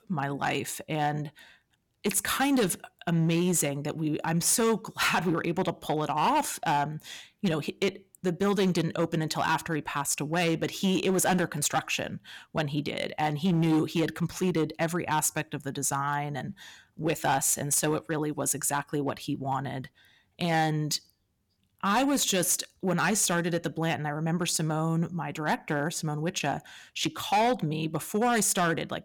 my life. And it's kind of amazing that we. I'm so glad we were able to pull it off. Um, you know it the building didn't open until after he passed away but he it was under construction when he did and he knew he had completed every aspect of the design and with us and so it really was exactly what he wanted and i was just when i started at the blant and i remember simone my director simone wicha she called me before i started